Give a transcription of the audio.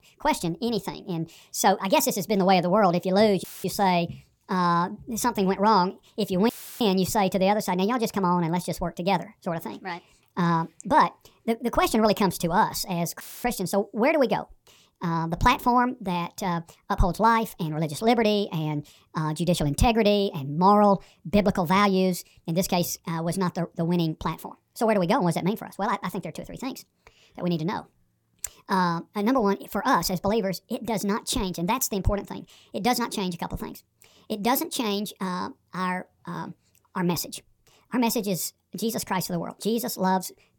question anything. And so I guess this has been the way of the world. If you lose, you say uh, something went wrong. If you win, you say to the other side, now y'all just come on and let's just work together, sort of thing. Right. Um, but the, the question really comes to us as Christians so where do we go? Uh, the platform that uh, upholds life and religious liberty and uh, judicial integrity and moral, biblical values, in this case uh, was not the, the winning platform. So where do we go? and what does that mean for us? Well, I, I think there are two or three things that we need to know. Uh, number one, for us as believers, it does not change, and that's the important thing. It does not change a couple of things. It doesn't change uh, our, uh, our message. Our message is Jesus Christ for the world. Jesus loves